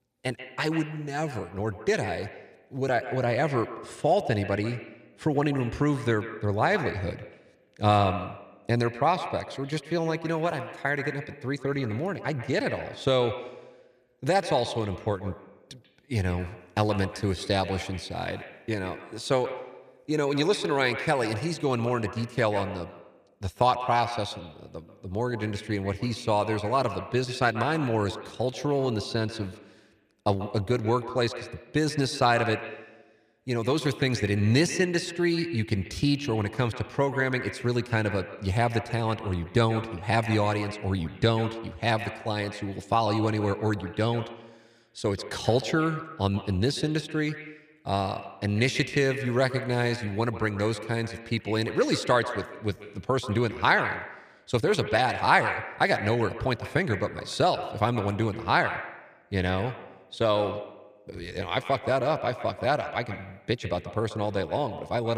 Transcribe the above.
and I would never, nor did I, would I would I ever fault anybody for wanting to improve their their livelihood um and their prospects or just feeling like, you know what, I'm tired of getting up at 3:30 in the morning. I get it all. So that's also an important, you know, element to establish inside, you know. So, you know, when you listen to Ryan Kelly and he's going more into detail on the the thought process and the, the mortgage industry and what he saw. There's a lot of the business side. Mine more is cultural in the sense of a, a good workplace because the business side of it, you know, those are things that in this industry you can teach. Or when it comes to programming, it's really kind of a you have the talent or you don't, you have the audience or you don't, you have the clients who will follow you anywhere or you don't. So it's culture on in this industry. Uh, initiative you recognize you want to bring those kinds of people in it really starts with with the person doing the hiring so if there's a bad hire i got nowhere to point the finger but myself if i'm the one doing the hire you know so you know i fuck that up i fuck that up i can bitch about the person all day long but if i let